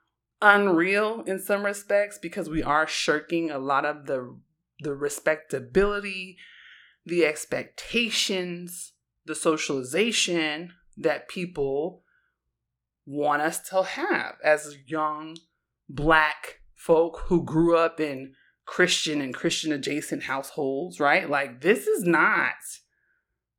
unreal in some respects because we are shirking a lot of the the respectability, the expectations, the socialization that people want us to have as young black folk who grew up in christian and christian adjacent households right like this is not